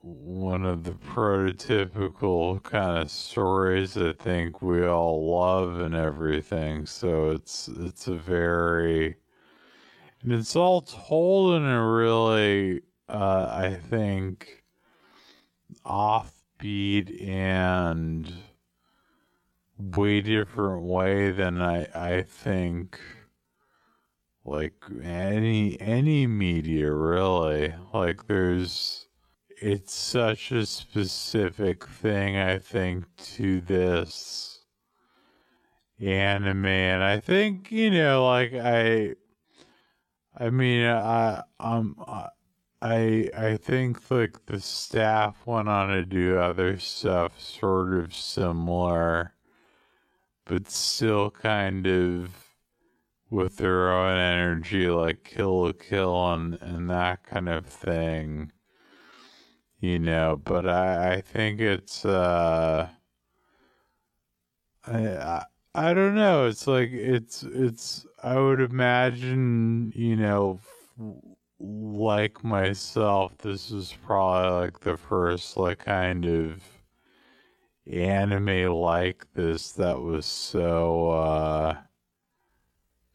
one of the prototypical kind of stories i think we all love and everything so it's it's a very and it's all told in a really uh, i think offbeat and way different way than I, I think like any any media really like there's it's such a specific thing i think to this anime and i think you know like i i mean i I'm, I, I think like the staff went on to do other stuff sort of similar but still kind of with their own energy like kill a kill and, and that kind of thing you know but i i think it's uh I, I don't know. It's like, it's, it's, I would imagine, you know, f- like myself, this was probably like the first, like, kind of anime like this that was so, uh,